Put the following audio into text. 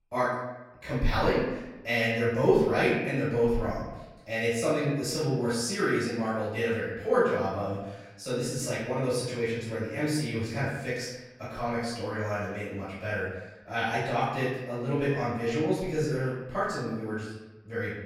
are compelling and they're both right and they're both wrong. And it's something the Civil War series in Marvel did a very poor job of so, this is like one of those situations where the MCU has kind of fixed a comic storyline and made it much better. Uh, I docked it a little bit on visuals because uh, parts of the movie were just very